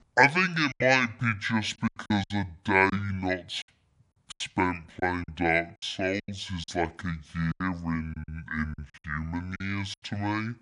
I think it might be just because a day not spent playing Dark Souls is like a year in in human years to me.